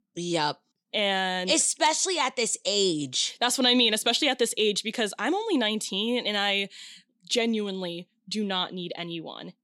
Yep. And especially at this age. That's what I mean. Especially at this age, because I'm only 19 and I genuinely do not need anyone